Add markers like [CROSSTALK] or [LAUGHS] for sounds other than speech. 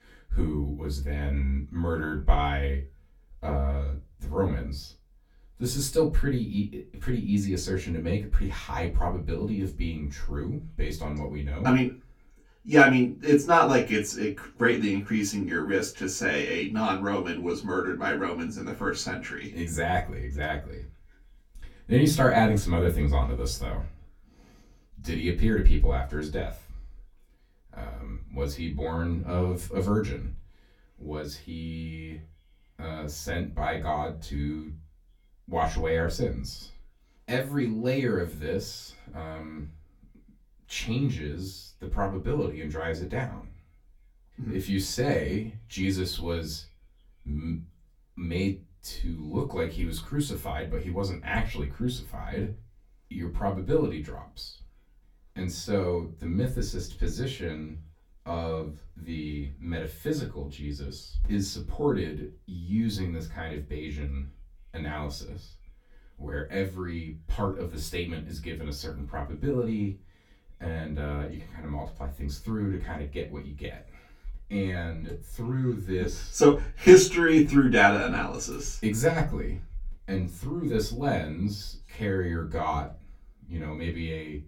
who was then murdered by uh, the Romans. This is still pretty e- pretty easy assertion to make. A pretty high probability of being true based on what we know. I mean, yeah. I mean, it's not like it's greatly increasing your risk to say a non-Roman was murdered by Romans in the first century. Exactly. Exactly. Then you start adding some other things onto this, though. Did he appear to people after his death? Um, was he born of a virgin? Was he uh, sent by God to? Wash away our sins. Every layer of this um, changes the probability and drives it down. [LAUGHS] if you say Jesus was m- made to look like he was crucified, but he wasn't actually crucified, your probability drops. And so the mythicist position of the metaphysical Jesus is supported using this kind of Bayesian. Analysis where every part of the statement is given a certain probability, and uh, you can kind of multiply things through to kind of get what you get. And through this. So, history through data analysis. Exactly. And through this lens, Carrier got, you know, maybe a